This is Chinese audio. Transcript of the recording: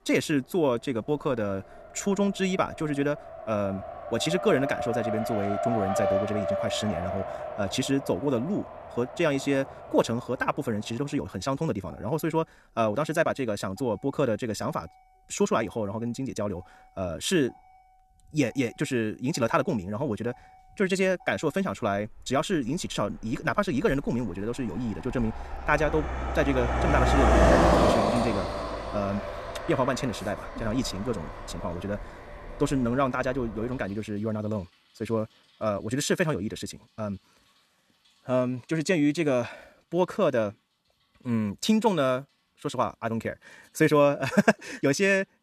这也是做这个播客的初衷之一吧，就是觉得，呃，我其实个人的感受，在这边作为中国人在德国这边已经快十年，然后，呃，其实走过的路。和这样一些过程和大部分人其实都是有很相通的地方的。然后所以说，呃，我当时在把这个想做播客的这个想法说出来以后，然后跟金姐交流，呃，是也也就是引起了他的共鸣。然后我觉得，就是这些感受分享出来，只要是引起至少一个，哪怕是一个人的共鸣，我觉得都是有意义的，就证明大家都在这个这么大的世界里面，特别是如今这个。呃、嗯，变化万千的时代吧，加上疫情各种情况，我觉得都是能让大家就有一种感觉，就是 you are not alone。所以说，呃，我觉得是非常有意义的事情。嗯嗯，就是鉴于这个播客的嗯听众呢，说实话，I don't care。所以说，有些